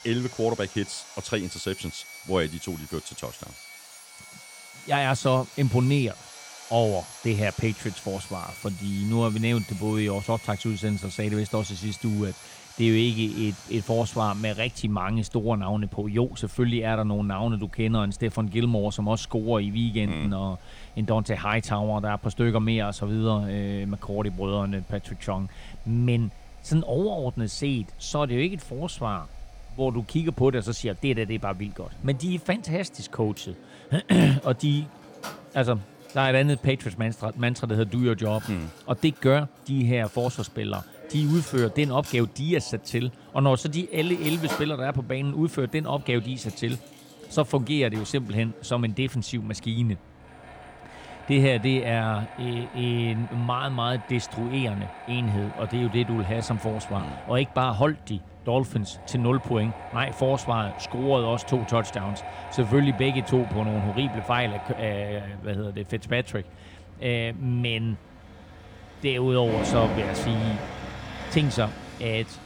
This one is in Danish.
11 quarterback hits og tre interceptions, hvor de to de førte til torsdag. Jeg er så imponeret over det her Patriots-forsvar. Fordi nu har vi nævnt det både i vores optagsudsendelse, og sagde det vist også i sidste uge, at det er jo ikke et, et, forsvar med rigtig mange store navne på. Jo, selvfølgelig er der nogle navne, du kender. En Stefan Gilmore, som også scorer i weekenden, mm. og en Dante Hightower, der er et par stykker mere og så videre øh, med kort brødrene, Patrick Chung. Men sådan overordnet set, så er det jo ikke et forsvar, hvor du kigger på det, og så siger, at det der, det er bare vildt godt. Men de er fantastisk coachet. og de... Altså, der er et andet patriots mantra, mantra der hedder do your job. Mm. Og det gør de her forsvarsspillere. De udfører den opgave, de er sat til. Og når så de alle 11 spillere, der er på banen, udfører den opgave, de er sat til, så fungerer det jo simpelthen som en defensiv maskine. Det her det er en meget, meget destruerende enhed, og det er jo det, du vil have som forsvar. Mm. Og ikke bare holdt de Dolphins til 0 point. Nej, forsvaret scorede også to touchdowns. Selvfølgelig begge to på nogle horrible fejl af hvad hedder det, Fitzpatrick. Men derudover så vil jeg sige, tænk så, at